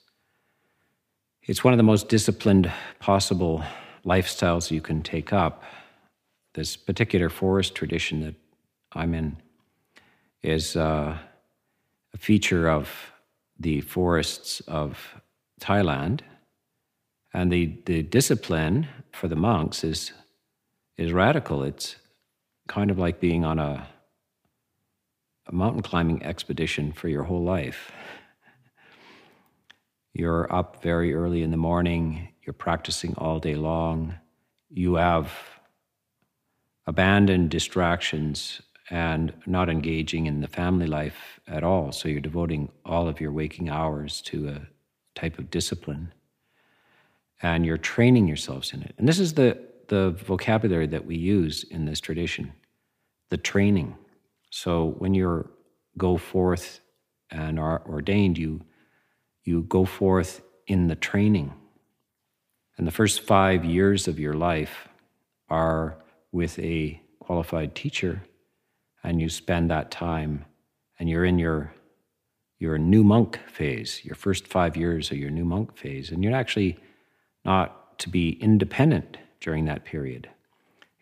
It's one of the most disciplined possible lifestyles you can take up. This particular forest tradition that I'm in is a feature of the forests of Thailand, and the the discipline for the monks is. Is radical. It's kind of like being on a, a mountain climbing expedition for your whole life. You're up very early in the morning, you're practicing all day long, you have abandoned distractions and not engaging in the family life at all. So you're devoting all of your waking hours to a type of discipline and you're training yourselves in it. And this is the the vocabulary that we use in this tradition, the training. So, when you go forth and are ordained, you, you go forth in the training. And the first five years of your life are with a qualified teacher, and you spend that time and you're in your, your new monk phase, your first five years of your new monk phase. And you're actually not to be independent. During that period,